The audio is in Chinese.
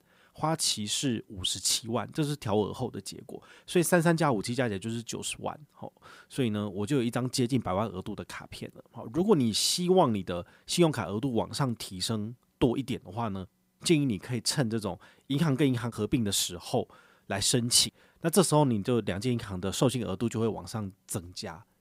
万，花期是五十七万，这是调额后的结果。所以三三加五七加起来就是九十万，好，所以呢，我就有一张接近百万额度的卡片了。好，如果你希望你的信用卡额度往上提升多一点的话呢，建议你可以趁这种银行跟银行合并的时候来申请，那这时候你就两间银行的授信额度就会往上增加。